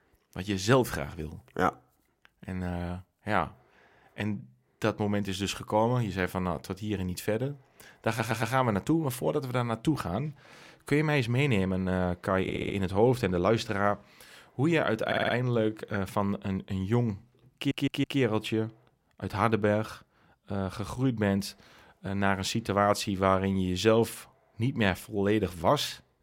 wat je zelf graag wil. Ja. En uh, ja. En dat moment is dus gekomen. Je zei van nou, tot hier en niet verder. Daar gaan we naartoe, maar voordat we daar naartoe gaan, kun je mij eens meenemen? Kan uh, je in het hoofd en de luisteraar. Hoe je uiteindelijk uh, van een, een jong kereltje uit Hardenberg uh, gegroeid bent uh, naar een situatie waarin je jezelf niet meer volledig was